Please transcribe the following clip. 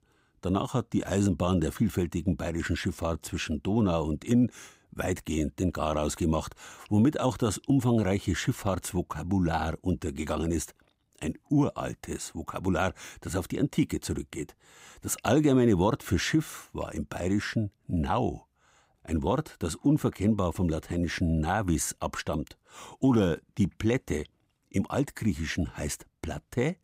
Danach hat die Eisenbahn der vielfältigen bayerischen Schifffahrt zwischen Donau und Inn weitgehend den Garaus gemacht, womit auch das umfangreiche Schifffahrtsvokabular untergegangen ist. Ein uraltes Vokabular, das auf die Antike zurückgeht. Das allgemeine Wort für Schiff war im Bayerischen nau. Ein Wort, das unverkennbar vom lateinischen navis abstammt. Oder die Plätte. Im Altgriechischen heißt Platte